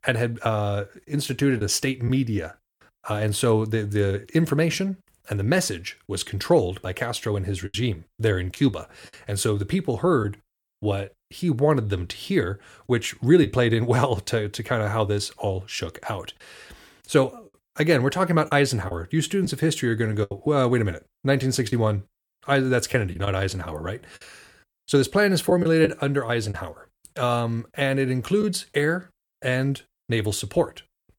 and had uh, instituted a state media uh, and so the the information and the message was controlled by Castro and his regime there in Cuba and so the people heard what he wanted them to hear which really played in well to, to kind of how this all shook out so again we're talking about Eisenhower you students of history are going to go well wait a minute 1961 I, that's Kennedy not Eisenhower right so this plan is formulated under Eisenhower um and it includes air and naval support